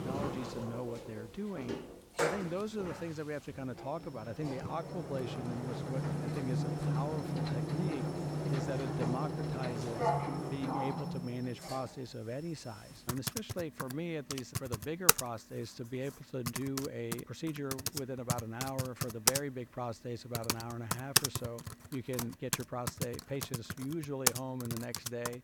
and know what they're doing. I think those are the things that we have to kind of talk about. I think the aquablation and what I think is a powerful technique is that it democratizes being able to manage prostates of any size. And especially for me, at least for the bigger prostates, to be able to do a procedure within about an hour, for the very big prostates, about an hour and a half or so. You can get your prostate patients usually home in the next day